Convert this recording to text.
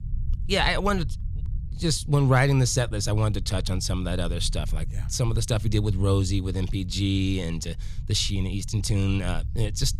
yeah, I wanted to, just when writing the set list, I wanted to touch on some of that other stuff, like yeah. some of the stuff he did with Rosie with MPG and uh, the Sheena Easton tune. Uh, and it's Just